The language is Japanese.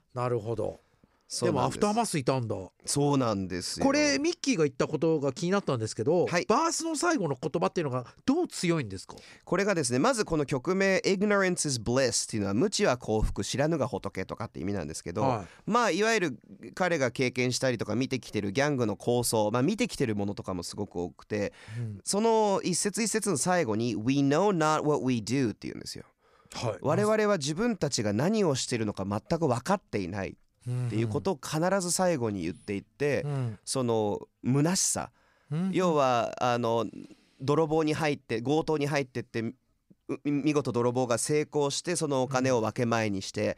なるほどででもアフターバスいたんんだそうなんですよこれミッキーが言ったことが気になったんですけど、はい、バースの最後の言葉っていうのがどう強いんですかこれがですねまずこの曲名「ignorance is bliss っていうのは「無知は幸福知らぬが仏」とかって意味なんですけど、はい、まあいわゆる彼が経験したりとか見てきてるギャングの構想、まあ、見てきてるものとかもすごく多くて、うん、その一節一節の最後に「We know not what we do」っていうんですよ、はい。我々は自分たちが何をしてるのか全く分かっていない。っていうことを必ず最後に言っていって、うん、その虚なしさ、うん、要はあの泥棒に入って強盗に入っていって見,見事泥棒が成功してそのお金を分け前にして